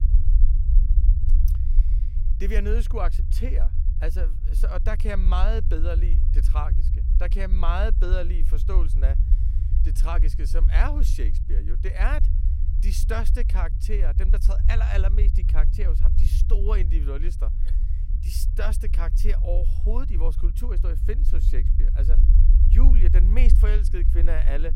det, vi har nødt til at acceptere, altså, og der kan jeg meget bedre lide det tragiske. Der kan jeg meget bedre lide forståelsen af det tragiske, som er hos Shakespeare, jo. Det er, at de største karakterer, dem, der træder allermest i karakterer hos ham, de store individualister, de største karakterer overhovedet i vores kulturhistorie, findes hos Shakespeare. Altså, Julia, den mest forelskede kvinde af alle.